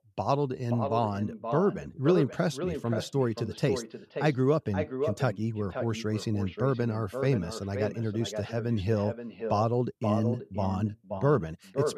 Bottled in Bond bourbon it really impressed me from the story to the taste. I grew up in Kentucky where horse racing and bourbon are famous and I got introduced to Heaven Hill Bottled in Bond bourbon. It's